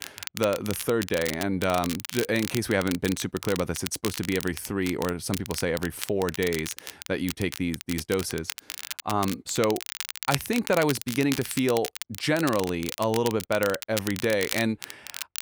the the third day. And um, in case we haven't been super clear about this, it's supposed to be every three or some people say every four days that you take these these doses. Um, so I think that I was beginning to feel. Generally, a little bit better every day. And